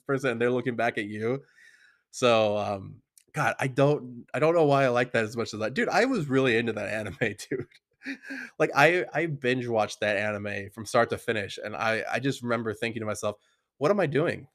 person and they're looking back at you so um god i don't i don't know why i like that as much as that dude i was really into that anime dude like I, I binge watched that anime from start to finish and I, I just remember thinking to myself, what am I doing?